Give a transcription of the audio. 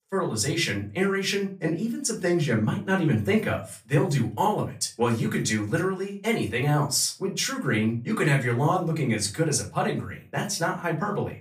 fertilization, aeration, and even some things you might not even think of. They'll do all of it, while well, you can do literally anything else. With True Green, you can have your lawn looking as good as a putting green. That's not hyperbole.